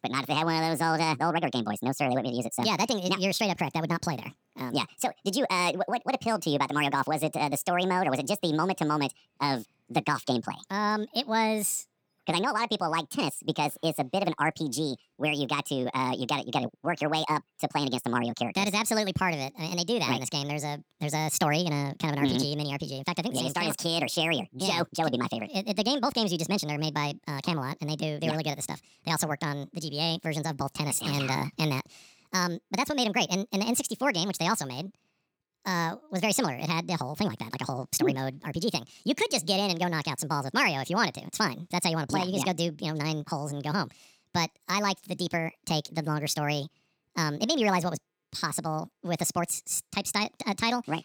but not if they had one of those old, uh, the old regular Game Boys. No, sir, they wouldn't be able to use it. So yeah, that thing. It, now, you're straight up correct. That would not play there. Um, yeah so did you uh w- what what appealed to you about the mario golf was it uh, the story mode or was it just the moment to moment of the golf gameplay um it was because i know a lot of people like tennis because it's a bit of an rpg where you've got to uh you got it you got to work your way up to playing against the mario character that is absolutely part of it I mean, and they do that right. in this game there's a there's a story in a kind of an RPG, mm-hmm. mini RPG. In fact, I think the yeah, same. you start Camelot. as kid or Sherry or Joe. Yeah. Joe Could, would be my favorite. It, it, the game, both games you just mentioned, are made by uh, Camelot, and they do they they're yeah. really good at this stuff. They also worked on the GBA versions of both tennis oh, and yeah. uh, and that. Um, but that's what made him great. And and the N64 game, which they also made uh was very similar it had a whole thing like that like a whole story mm. mode rpg thing you could just get in and go knock out some balls with mario if you wanted to it's fine if that's how you want to play yeah, you can just yeah. go do you know nine holes and go home but i liked the deeper take the longer story um it made me realize what was possible with a sports type style uh, title, right.